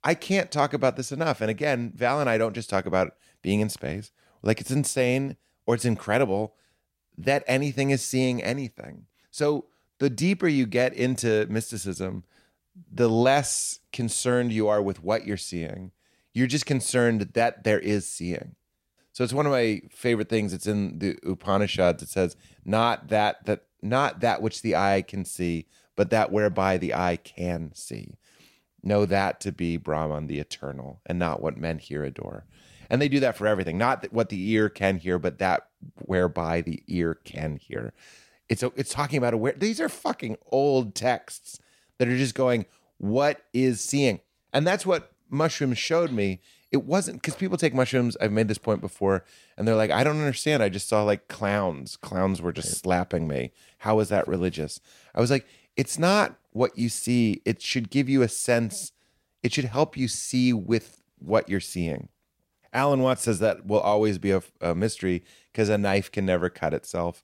I can't talk about this enough. And again, Val and I don't just talk about being in space. Like it's insane or it's incredible that anything is seeing anything. So the deeper you get into mysticism, the less concerned you are with what you're seeing. You're just concerned that there is seeing. So, it's one of my favorite things. It's in the Upanishads. It says, not that that not that which the eye can see, but that whereby the eye can see. Know that to be Brahman, the eternal, and not what men here adore. And they do that for everything not what the ear can hear, but that whereby the ear can hear. It's it's talking about aware. These are fucking old texts that are just going, what is seeing? And that's what Mushroom showed me it wasn't because people take mushrooms i've made this point before and they're like i don't understand i just saw like clowns clowns were just slapping me how is that religious i was like it's not what you see it should give you a sense it should help you see with what you're seeing alan watts says that will always be a, a mystery because a knife can never cut itself